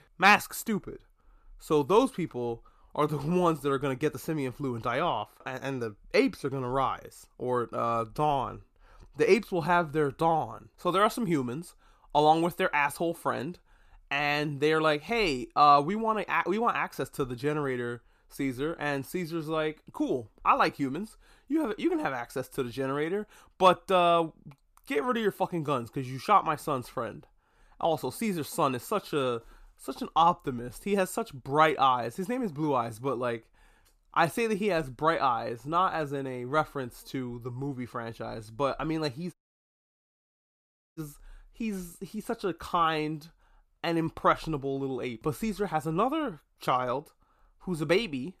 mask stupid. So those people. Are the ones that are gonna get the simian flu and die off, and, and the apes are gonna rise or uh, dawn. The apes will have their dawn. So there are some humans, along with their asshole friend, and they are like, "Hey, uh, we want to a- we want access to the generator." Caesar and Caesar's like, "Cool, I like humans. You have you can have access to the generator, but uh, get rid of your fucking guns because you shot my son's friend." Also, Caesar's son is such a such an optimist. He has such bright eyes. His name is Blue Eyes, but like I say that he has bright eyes, not as in a reference to the movie franchise, but I mean like he's he's he's he's such a kind and impressionable little ape. But Caesar has another child who's a baby